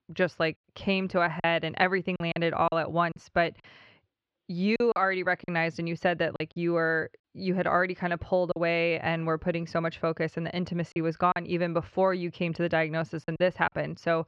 just like came to a head and everything landed all at once but you already recognized and you said that like you were you had already kind of pulled away and were putting so much focus and the intimacy was gone even before you came to the diagnosis and this happened so